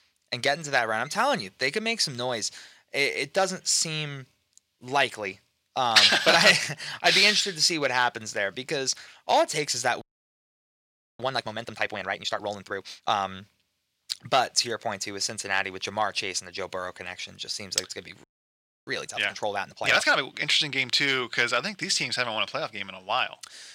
and get into that run, I'm telling you, they could make some noise. It, it doesn't seem likely, um, but I, I'd be interested to see what happens there because all it takes is that one like momentum type win, right? And you start rolling through. Um, but to your point too, with Cincinnati, with Jamar Chase and the Joe Burrow connection, just seems like it's going to be really tough yeah. to control that in the playoffs. Yeah, that's kind of an interesting game too because I think these teams haven't won a playoff game in a while.